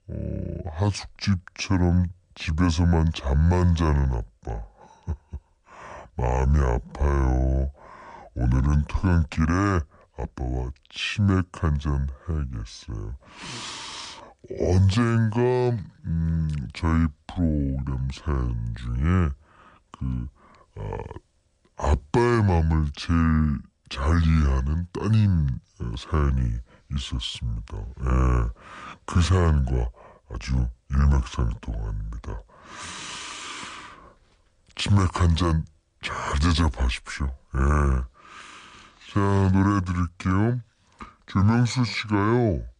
어, 하숙집처럼 집에서만 잠만 자는 아빠. 마음이 아파요. 오늘은 퇴근길에 아빠와 치맥 한잔 해야겠어요. 언젠가 음, 저희 프로그램 사연 중에 그... 아, 아빠의 마음을 제일 잘 이해하는 따님 사연이 있었습니다. 예. 그 사연과 아주 일맥상 통합니다침맥한잔잘 대접하십시오. 예. 자, 노래해드릴게요. 조명수 씨가요.